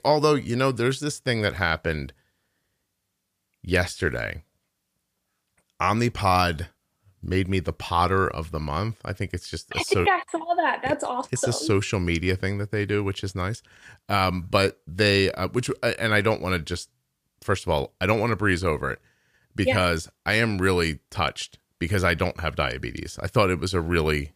Although, you know, there's this thing that happened yesterday. Omnipod. Made me the Potter of the month. I think it's just. I think I saw that. That's awesome. It's a social media thing that they do, which is nice. Um, But they, uh, which, and I don't want to just. First of all, I don't want to breeze over it because I am really touched because I don't have diabetes. I thought it was a really